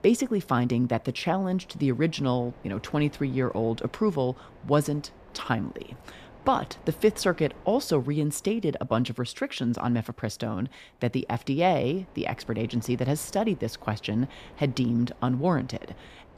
basically finding that the challenge to the original you know 23 year old approval wasn't timely but the Fifth Circuit also reinstated a bunch of restrictions on mefepristone that the FDA, the expert agency that has studied this question, had deemed unwarranted.